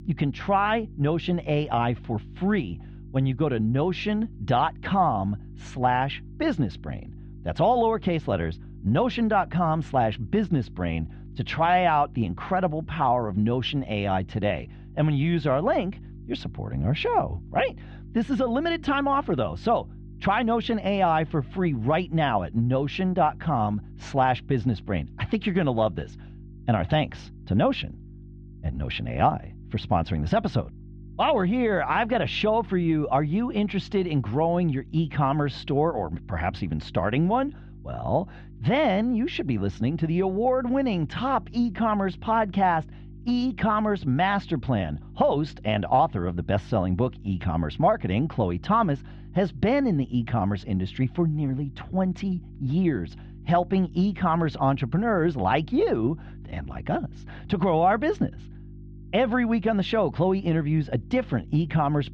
you can try notion ai for free when you go to notion.com slash businessbrain that's all lowercase letters notion.com slash businessbrain to try out the incredible power of notion ai today and when you use our link you're supporting our show right this is a limited time offer though so try notion ai for free right now at notion.com slash businessbrain i think you're gonna love this and our thanks to notion and notion ai for sponsoring this episode while we're here, I've got a show for you. Are you interested in growing your e commerce store or perhaps even starting one? Well, then you should be listening to the award winning top e commerce podcast, E Commerce Master Plan. Host and author of the best selling book, E Commerce Marketing, Chloe Thomas has been in the e commerce industry for nearly 20 years, helping e commerce entrepreneurs like you and like us to grow our business every week on the show chloe interviews a different e-commerce